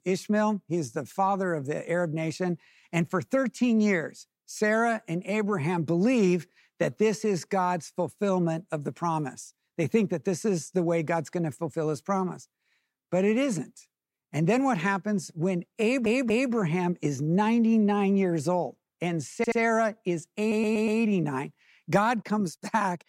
Ishmael. He's is the father of the Arab nation. And for 13 years, Sarah and Abraham believe that this is God's fulfillment of the promise. They think that this is the way God's going to fulfill his promise. But it isn't. And then what happens when Abraham is 99 years old and Sarah is 89, God comes back